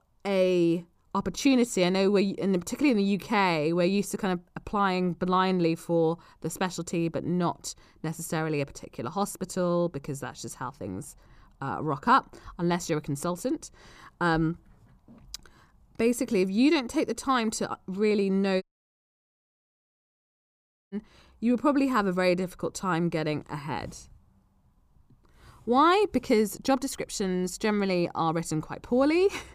a opportunity i know we're in the, particularly in the uk we're used to kind of applying blindly for the specialty but not necessarily a particular hospital because that's just how things uh, rock up unless you're a consultant um, Basically, if you don't take the time to really know description, you will probably have a very difficult time getting ahead. Why? Because job descriptions generally are written quite poorly